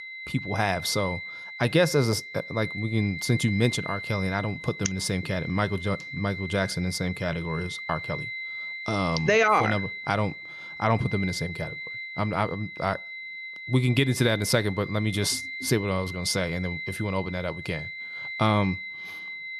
people have. So I guess as a like, we can since you mentioned R. Kelly, and I don't put them in the same category. Michael Michael Jackson in the same category as R. Kelly? Um They are. Number, I don't I don't put them in the same category. I'm I'm I. We can get into that in a second, but let me just say what I was going to say. And then if you want to open that up, we can. Um,